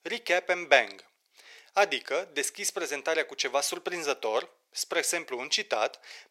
Recap and Bang. Adică, deschizi prezentarea cu ceva surprinzător, spre exemplu un citat,